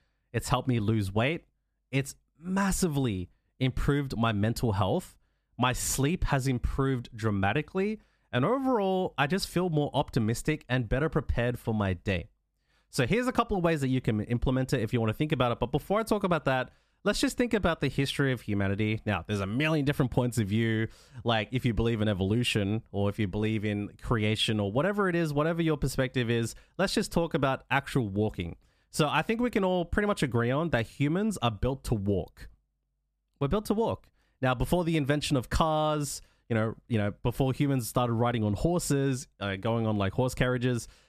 It's helped me lose weight. It's massively improved my mental health. My sleep has improved dramatically, and overall, I just feel more optimistic and better prepared for my day. So here's a couple of ways that you can implement it if you want to think about it. But before I talk about that, let's just think about the history of humanity. Now, there's a million different points of view. Like, if you believe in evolution, or if you believe in creation, or whatever it is, whatever your perspective is, let's just talk about actual walking. So I think we can all pretty much agree on that humans are built to walk. We're built to walk. Now, before the invention of cars, you know, you know, before humans started riding on horses, uh, going on like horse carriages,